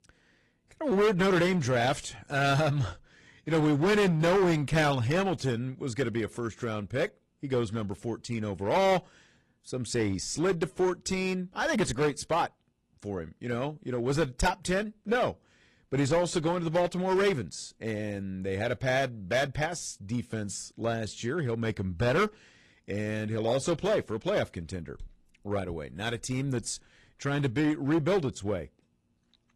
A weird Notre Dame draft. Um, you know, we went in knowing Cal Hamilton was going to be a first-round pick. He goes number fourteen overall. Some say he slid to fourteen. I think it's a great spot for him. You know, you know, was it a top ten? No, but he's also going to the Baltimore Ravens, and they had a bad bad pass defense last year. He'll make them better, and he'll also play for a playoff contender right away. Not a team that's trying to be, rebuild its way